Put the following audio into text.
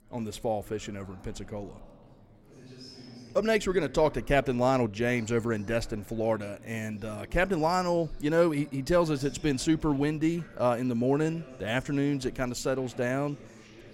on this fall fishing over in Pensacola. Up next, we're going to talk to Captain Lionel James over in Destin, Florida. And uh, Captain Lionel, you know, he, he tells us it's been super windy uh, in the morning. The afternoons, it kind of settles down.